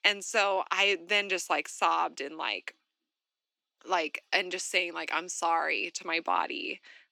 And so I then just like sobbed and like, like, and just saying, like, I'm sorry to my body.